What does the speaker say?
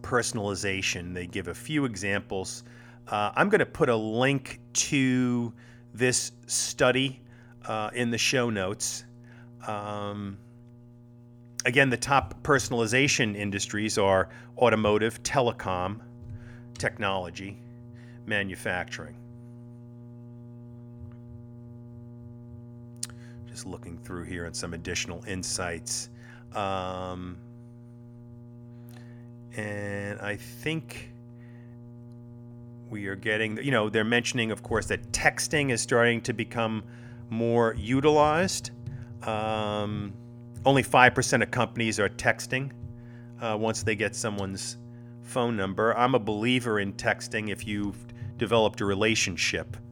personalization, they give a few examples. Uh, I'm going to put a link to this study uh, in the show notes. Um, again, the top personalization industries are automotive, telecom, technology, manufacturing. Just looking through here and some additional insights. Um, and I think we are getting, you know, they're mentioning, of course, that texting is starting to become more utilized. Um, only 5% of companies are texting uh, once they get someone's phone number. I'm a believer in texting if you've developed a relationship